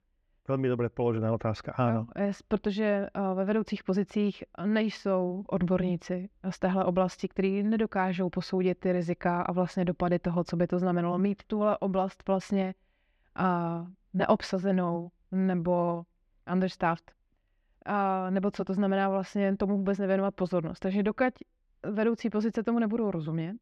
Velmi dobre položená otázka, ano. No, protože a, ve vedoucích pozicích nejsou odborníci z téhle oblasti, ktorí nedokážou posoudit ty rizika a vlastně dopady toho, co by to znamenalo mít tuhle oblast vlastně neobsazenou nebo understaffed. nebo co to znamená vlastně tomu vůbec nevenovať pozornost. Takže dokud vedoucí pozice tomu nebudou rozumět,